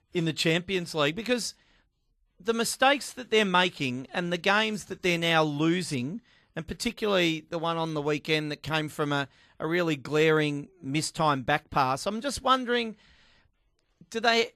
In the Champions League, because the mistakes that they're making and the games that they're now losing, and particularly the one on the weekend that came from a, a really glaring time back pass, I'm just wondering do they,